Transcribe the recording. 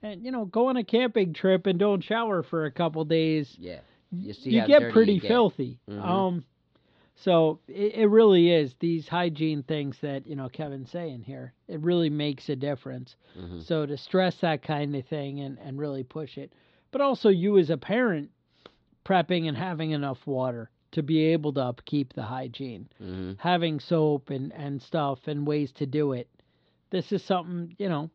and you know, go on a camping trip and don't shower for a couple days, yeah. You, see how you get, dirty get pretty you get. filthy mm-hmm. um, so it, it really is these hygiene things that you know kevin saying here it really makes a difference mm-hmm. so to stress that kind of thing and, and really push it but also you as a parent prepping and having enough water to be able to upkeep the hygiene mm-hmm. having soap and and stuff and ways to do it this is something you know